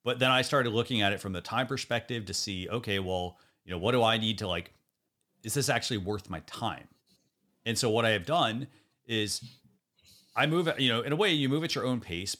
But then I started looking at it from the time perspective to see, okay, well, you know what do I need to like? Is this actually worth my time? And so what I have done is, I move. You know, in a way, you move at your own pace.